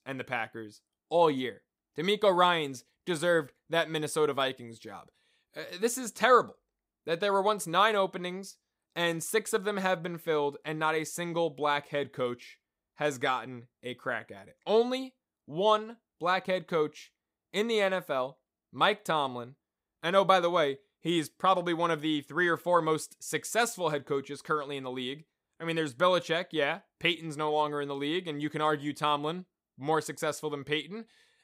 and the Packers all year. D'Amico Ryans deserved that Minnesota Vikings job. Uh, this is terrible that there were once nine openings and six of them have been filled and not a single black head coach has gotten a crack at it. Only one black head coach in the NFL, Mike Tomlin. I know, oh, by the way, he's probably one of the three or four most successful head coaches currently in the league. I mean, there's Belichick, yeah. Peyton's no longer in the league, and you can argue Tomlin more successful than Peyton.